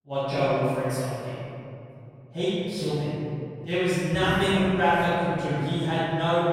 what Joe Wilfried Songa did. He killed him. There was nothing Rafa could do. He had no